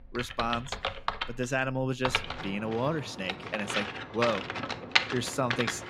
response but this animal was just being a water snake and it's like whoa there's something